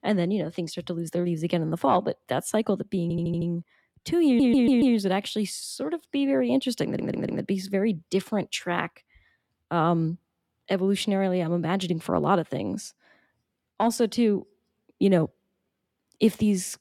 And then you know, things start to lose their leaves again in the fall. But that cycle, that being two years, would actually sort of be very interesting. That be a very different track. Um, Evolutionarily, I'm imagining for a lot of things. Also, too, you know, if these